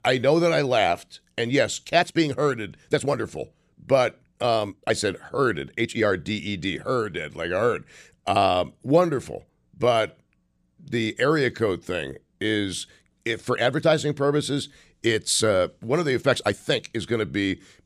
I know that I laughed and yes, cats being herded, that's wonderful. But um, I said herded, H E R D E D, herded, like I heard. Um, wonderful. But the area code thing is, if for advertising purposes, it's uh, one of the effects I think is going to be